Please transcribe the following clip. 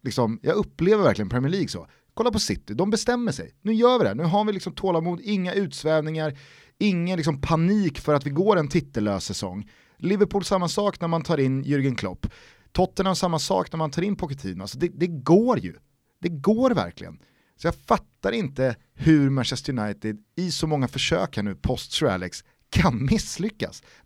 liksom, jag upplever verkligen Premier League så. Kolla på City, de bestämmer sig. Nu gör vi det, nu har vi liksom tålamod, inga utsvävningar, ingen liksom panik för att vi går en titellös säsong. Liverpool samma sak när man tar in Jürgen Klopp, Tottenham samma sak när man tar in Pochettino det, det går ju, det går verkligen. Så jag fattar inte hur Manchester United i så många försök här nu, post-trialex, kan misslyckas.